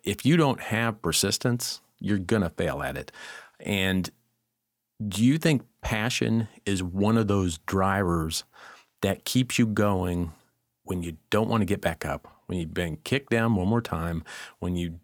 if you don't have persistence, you're going to fail at it. And do you think passion is one of those drivers that keeps you going when you don't want to get back up, when you've been kicked down one more time, when you